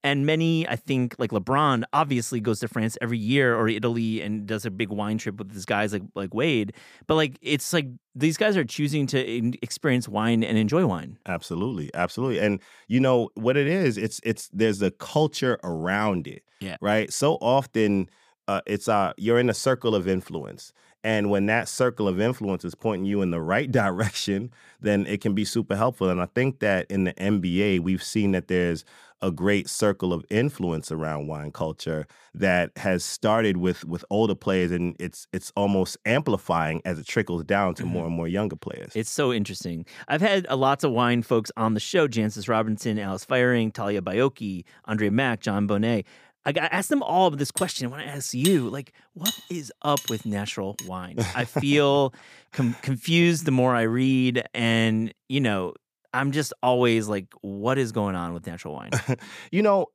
And many, I think, like LeBron obviously goes to France every year or Italy and does a big wine trip with these guys like like Wade. But like it's like these guys are choosing to experience wine and enjoy wine absolutely absolutely and you know what it is it's it's there's a culture around it yeah right so often uh, it's uh you're in a circle of influence. And when that circle of influence is pointing you in the right direction, then it can be super helpful. And I think that in the NBA, we've seen that there's a great circle of influence around wine culture that has started with, with older players and it's it's almost amplifying as it trickles down to more mm-hmm. and more younger players. It's so interesting. I've had uh, lots of wine folks on the show Jancis Robinson, Alice Firing, Talia Bayoki, Andre Mack, John Bonet. I asked them all of this question. I want to ask you, like, what is up with natural wine? I feel com- confused the more I read, and you know, I'm just always like, what is going on with natural wine? You know,